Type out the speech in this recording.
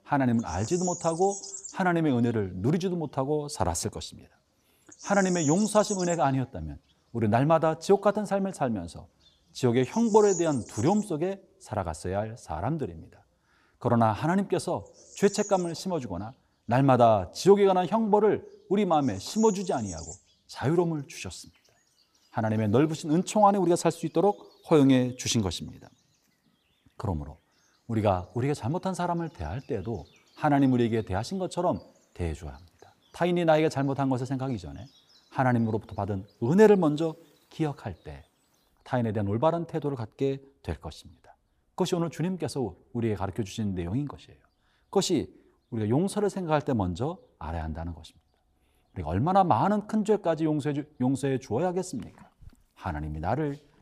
하나님은 알지도 못하고 하나님의 은혜를 누리지도 못하고 살았을 것입니다 하나님의 용서하심 은혜가 아니었다면 우리 날마다 지옥 같은 삶을 살면서 지옥의 형벌에 대한 두려움 속에 살아갔어야 할 사람들입니다 그러나 하나님께서 죄책감을 심어주거나 날마다 지옥에 관한 형벌을 우리 마음에 심어주지 아니하고 자유로움을 주셨습니다 하나님의 넓으신 은총 안에 우리가 살수 있도록 허용해 주신 것입니다. 그러므로 우리가 우리가 잘못한 사람을 대할 때도 하나님 우리에게 대하신 것처럼 대해 주어야 합니다. 타인이 나에게 잘못한 것을 생각하기 전에 하나님으로부터 받은 은혜를 먼저 기억할 때 타인에 대한 올바른 태도를 갖게 될 것입니다. 그것이 오늘 주님께서 우리에게 가르쳐 주신 내용인 것이에요. 그것이 우리가 용서를 생각할 때 먼저 알아야 한다는 것입니다. 얼마나 많은 큰 죄까지 용서해 주어야 하겠습니까? 하나님이 나를